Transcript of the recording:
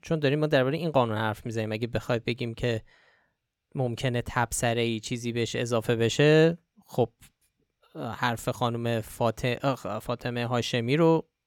چون داریم ما درباره این قانون حرف میزنیم اگه بخوای بگیم که ممکنه تبصره ای چیزی بهش اضافه بشه خب حرف خانم فاطمه هاشمی رو